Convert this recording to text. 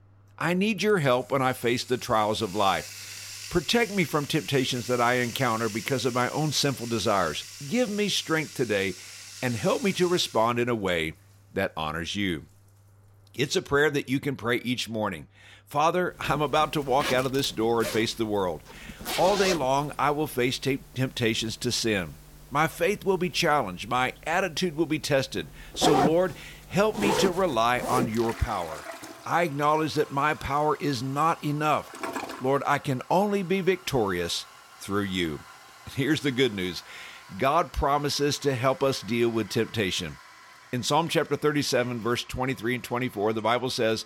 I need your help when I face the trials of life. Protect me from temptations that I encounter because of my own sinful desires. Give me strength today and help me to respond in a way that honors you. It's a prayer that you can pray each morning. Father, I'm about to walk out of this door and face the world. All day long, I will face temptations to sin. My faith will be challenged. My attitude will be tested. So Lord, help me to rely on your power. I acknowledge that my power is not enough. Lord, I can only be victorious through you. And here's the good news. God promises to help us deal with temptation. In Psalm chapter 37, verse 23 and 24, the Bible says,